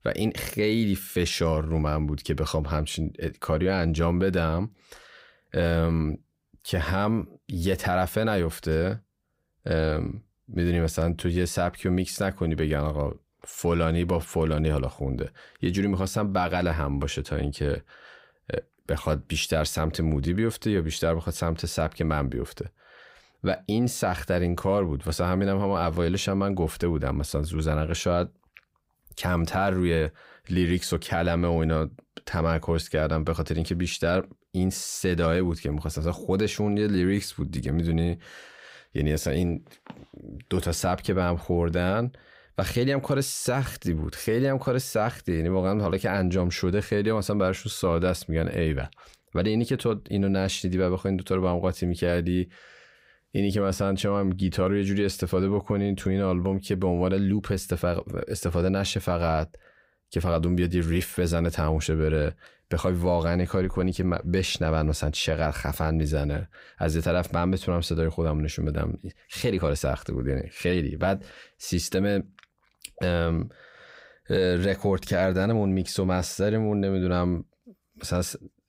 و این خیلی فشار رو من بود که بخوام همچین کاری رو انجام بدم ام... که هم یه طرفه نیفته ام... میدونی مثلا تو یه سبکی رو میکس نکنی بگن آقا فلانی با فلانی حالا خونده یه جوری میخواستم بغل هم باشه تا اینکه بخواد بیشتر سمت مودی بیفته یا بیشتر بخواد سمت سبک من بیفته و این سخت در این کار بود واسه همینم هم همون اوایلش هم من گفته بودم مثلا زوزنقه شاید کمتر روی لیریکس و کلمه و اینا تمرکز کردم به خاطر اینکه بیشتر این صدایه بود که میخواست خودشون یه لیریکس بود دیگه میدونی یعنی اصلا این دوتا سبک به هم خوردن و خیلی هم کار سختی بود خیلی هم کار سختی یعنی واقعا حالا که انجام شده خیلی هم مثلا براش ساده است میگن ای و ولی اینی که تو اینو نشدیدی و بخوایین دو رو با هم قاطی می‌کردی اینی که مثلا چه هم گیتار رو یه جوری استفاده بکنین تو این آلبوم که به عنوان لوپ استفاده, استفاده نشه فقط که فقط اون بیاد ریف بزنه تموم بره بخوای واقعا کاری کنی که بشنون مثلا چقدر خفن میزنه از یه طرف من بتونم صدای خودم نشون بدم خیلی کار سخته بود خیلی بعد سیستم ام، رکورد کردنمون میکس و مسترمون نمیدونم مثلا